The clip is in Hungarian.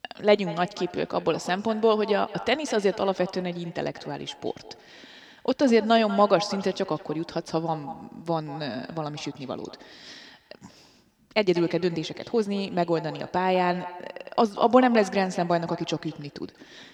legyünk nagy nagyképülök abból a szempontból, hogy a, a tenisz azért alapvetően egy intellektuális sport. Ott azért nagyon magas szintre csak akkor juthatsz, ha van, van valami sütnivalód. Egyedül kell döntéseket hozni, megoldani a pályán. Az abból nem lesz Grenzlen bajnak, aki csak ütni tud.